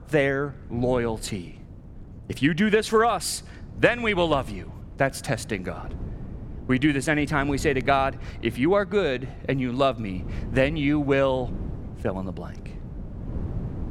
their loyalty. If you do this for us, then we will love you. That's testing God. We do this anytime we say to God, If you are good and you love me, then you will fill in the blank.